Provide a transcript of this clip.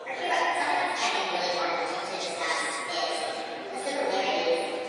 our hero. Something that's, I think, really important to discuss is the similarities